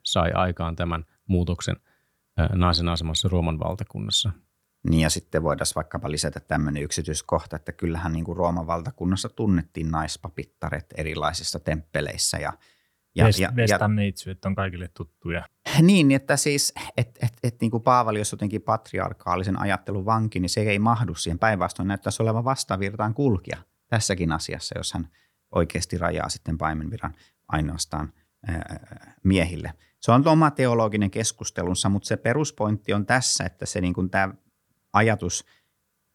sai aikaan tämän muutoksen naisen asemassa Rooman valtakunnassa. Niin ja sitten voidaan vaikkapa lisätä tämmöinen yksityiskohta, että kyllähän niin Rooman valtakunnassa tunnettiin naispapittaret erilaisissa temppeleissä ja ja, ja, Vestamme ja itse, että on kaikille tuttuja. Niin, että siis, että et, et, niin Paavali jos jotenkin patriarkaalisen ajattelun vanki, niin se ei mahdu siihen. Päinvastoin näyttäisi olevan vastavirtaan kulkija tässäkin asiassa, jos hän oikeasti rajaa sitten paimenviran ainoastaan miehille. Se on oma teologinen keskustelunsa, mutta se peruspointti on tässä, että se niin kuin tämä ajatus